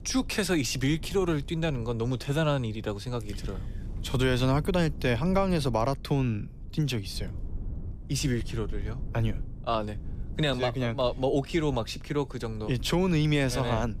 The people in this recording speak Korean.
해서 21km를 뛴다는 건 너무 대단한 일이라고 생각이 들어요. 저도 예전에 학교 다닐 때 한강에서 마라톤 뛴적 있어요. 21km를요? 아니요. 아 네. 그냥 막 그냥 막 5km, 막 10km 그 정도. 예, 좋은 의미에서